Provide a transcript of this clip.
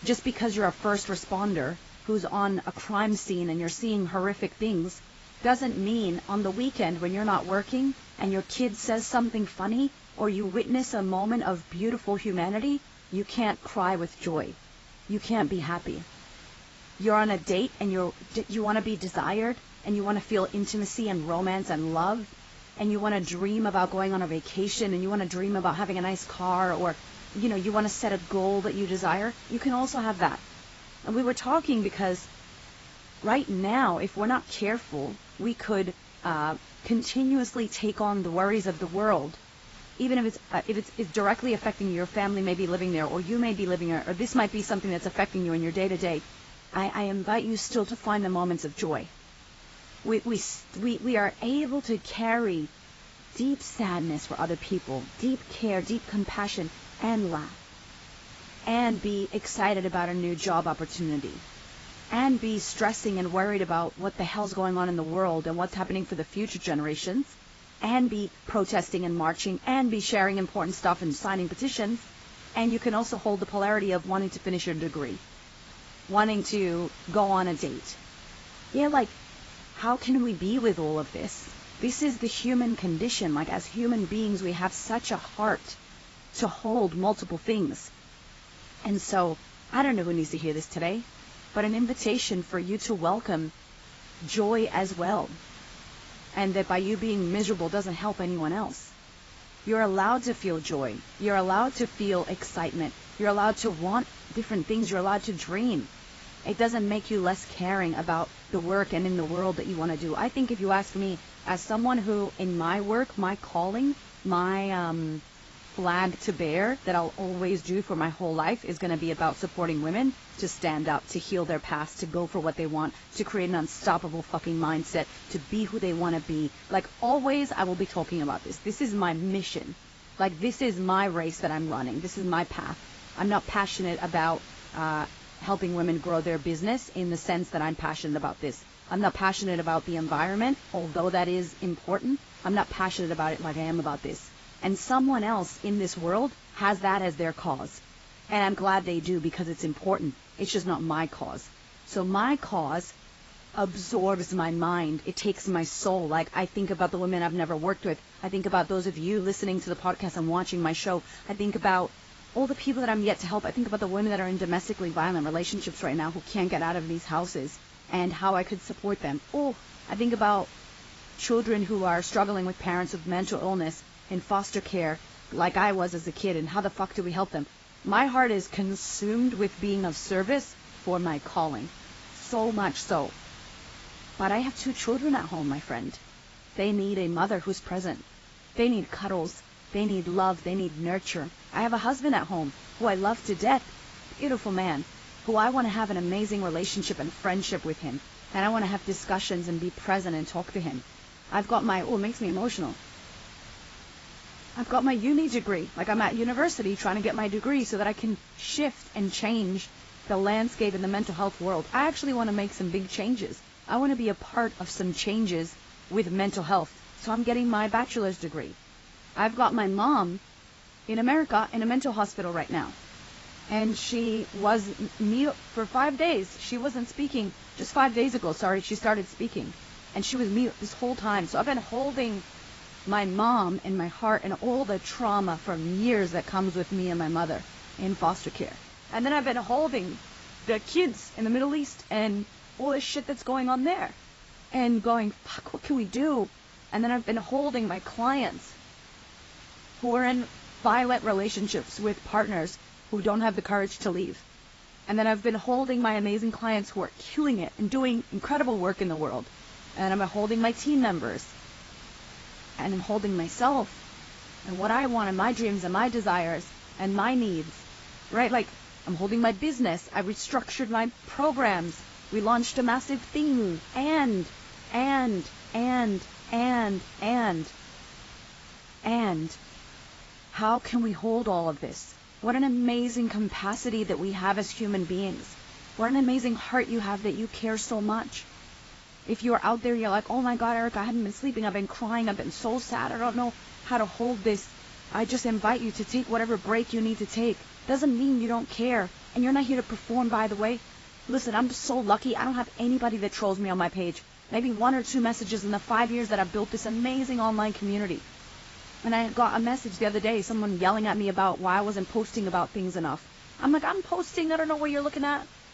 Just because you're a first responder who's on a crime scene and you're seeing horrific things doesn't mean on the weekend when you're not working and your kid says something funny or you witness a moment of beautiful humanity, you can't cry with joy. You can't be happy. You're on a date and you're, you want to be desired and you want to feel intimacy and romance and love and you want to dream about going on a vacation and you want to dream about having a nice car or you know you want to set a goal that you desire you can also have that and we were talking because right now if we're not careful we could uh, continuously take on the worries of the world even if, it's, uh, if it's, it's directly affecting you. your family may be living there or you may be living there or this might be something that's affecting you in your day-to-day i, I invite you still to find the moments of joy we we we we are able to carry deep sadness for other people, deep care, deep compassion, and laugh, and be excited about a new job opportunity, and be stressing and worried about what the hell's going on in the world and what's happening for the future generations, and be protesting and marching, and be sharing important stuff and signing petitions, and you can also hold the polarity of wanting to finish your degree, wanting to go on a date, yeah, like. How can we be with all of this? This is the human condition. Like, as human beings, we have such a heart to hold multiple things. And so, I don't know who needs to hear this today, but an invitation for you to welcome joy as well. And that by you being miserable doesn't help anyone else. You're allowed to feel joy, you're allowed to feel excitement, you're allowed to want different things, you're allowed to dream. It doesn't make you less caring about the work and in the world that you want to do. I think if you ask me, as someone who in my work, my calling, my um, flag to bear that I'll always do for my whole life is going to be about supporting women to stand up, to heal their past, to go for what they want, to create an unstoppable fucking mindset, to be who they want to be. Like always, I will be talking about this. This is my mission. Like this is my race that I'm running. This is my path. I'm not passionate about, uh, Helping women grow their business in the sense that I'm passionate about this. I'm not passionate about the environment, although that is important. I'm not passionate about it like I am about this. And someone else in this world has that as their cause. And I'm glad they do because it's important. It's just not my cause. So my cause absorbs my mind, it takes my soul. Like I think about the women I've never worked with. I think about those of you listening to the podcast and watching my show. I think about all the people that I'm yet to help. I think about the women that are in domestically violent relationships right now who can't get out of these houses and how I could support them. Oh, I think about children who are struggling with parents with mental illness in foster care, like I was as a kid, and how the fuck do we help them? My heart is consumed with being of service for my calling, so much so. But I have two children at home, my friend. They need a mother who's present, they need cuddles. They need love they need nurture. I have a husband at home who I love to death. Beautiful man who I want to have an amazing relationship and friendship with him. And I want to have discussions and be present and talk to him. I've got my oh it makes me emotional. I've got my uni degree. Like I'm at university trying to get my degree so that I can shift and change the landscape in the mental health world. I actually want to make some big changes. I want to be a part of some changes with mental health. So I'm getting my bachelor's degree i've got my mom in america in a mental hospital right now and she was mute for five days she wasn't speaking just five days ago sorry she started speaking and she was mute this whole time so i've been holding my mom in my heart and all the trauma from years that comes with me and my mother in foster care and then i've been holding the kids in the middle east and all the shit that's going on there and going fuck what can we do and then i've been holding my clients who are in violent relationships with partners who don't have the courage to leave. and then i've been holding my amazing clients who are killing it and doing incredible work in the world. and i'm holding my team members. and i'm holding myself. and what i want and my dreams and my desires and my needs. right, like, i'm holding my business. i restructured my programs. we launched a massive thing. and and and and and and how can we hold all of this what an amazing capacity that we have as human beings what an amazing heart you have that you care so much if you're out there and you're like oh my god eric i haven't been sleeping i've been crying i've been so sad i don't know how to hold this i just invite you to take whatever break you need to take doesn't mean you don't care and you're not here to perform by the way listen i'm so lucky i don't have anybody that trolls me on my page maybe one or two messages in the five years that i've built this amazing online community and I got a message the other day, someone yelling at me about why I wasn't posting about things enough. I'm like, I'm posting. I don't know what you're looking at.